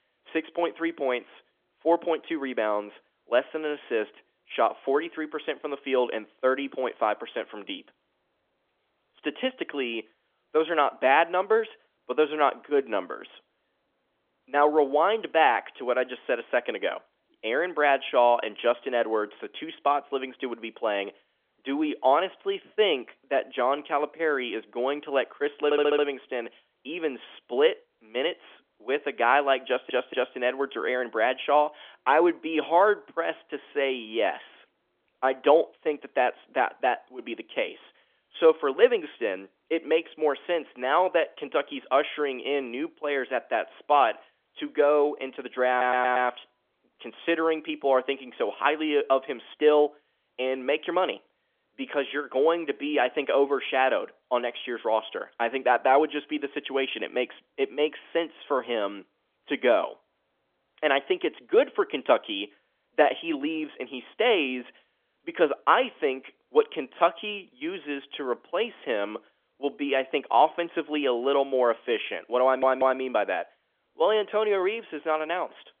6.3 points, 4.2 rebounds, less than an assist, shot 43% from the field, and 30.5% from deep. Statistically, those are not bad numbers, but those are not good numbers. Now rewind back to what I just said a second ago. Aaron Bradshaw and Justin Edwards, the two spots Livingston would be playing, do we honestly think that John Calipari is going to let Chris Livingston even split minutes with a guy like Justin Edwards or Aaron Bradshaw? I would be hard-pressed to say yes. I don't think that that's, that that would be the case. So for Livingston, it makes more sense now that Kentucky's ushering in new players at that spot to go into the draft considering people are thinking so highly of him still and make your money because you're going to be I think overshadowed on next year's roster. I think that that would just be the situation. It makes it makes sense for him to go. And I think it's good for Kentucky that he leaves and he stays because I think what Kentucky uses to replace him will be I think offensively a little more efficient. What do I mean by that? Well, Antonio Reeves has not announced